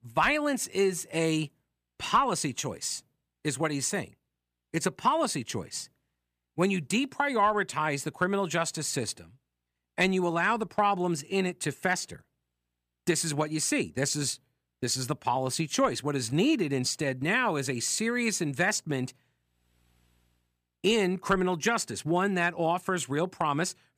violence is a policy choice is what he's saying it's a policy choice when you deprioritize the criminal justice system and you allow the problems in it to fester this is what you see this is this is the policy choice what is needed instead now is a serious investment in criminal justice, one that offers real promise